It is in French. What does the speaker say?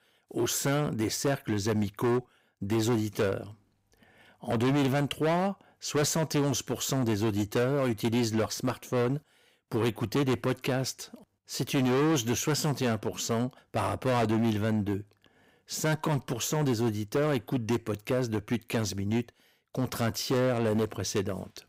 au sein des cercles amicaux des auditeurs. En 2023, 71% des auditeurs utilisent leur smartphone pour écouter des podcasts. C'est une hausse de 61% par rapport à 2022. 50% des auditeurs écoutent des podcasts de plus de 15 minutes contre un tiers l'année précédente.